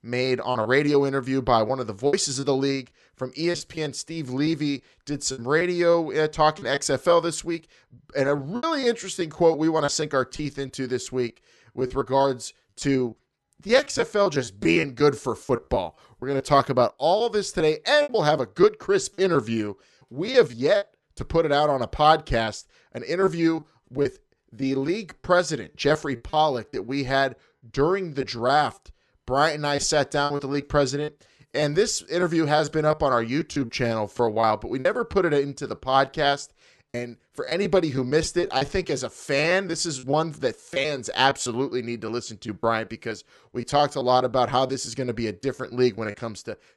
made on a radio interview by one of the voices of the league from ESPN. Steve Levy did some radio talking XFL this week. And a really interesting quote we want to sink our teeth into this week with regards to the XFL just being good for football. We're going to talk about all of this today, and we'll have a good, crisp interview. We have yet to put it out on a podcast. An interview with the league president Jeffrey Pollock that we had during the draft. Bryant and I sat down with the league president, and this interview has been up on our YouTube channel for a while, but we never put it into the podcast. And for anybody who missed it, I think as a fan, this is one that fans absolutely need to listen to, Bryant, because we talked a lot about how this is going to be a different league when it comes to